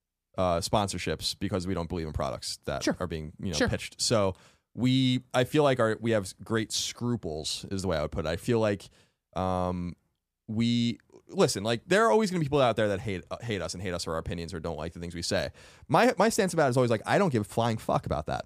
uh, sponsorships because we don't believe in products that sure. are being you know sure. pitched. So we, I feel like our we have great scruples is the way I would put it. I feel like um, we listen. Like there are always going to be people out there that hate uh, hate us and hate us for our opinions or don't like the things we say. My, my stance about it is always like I don't give a flying fuck about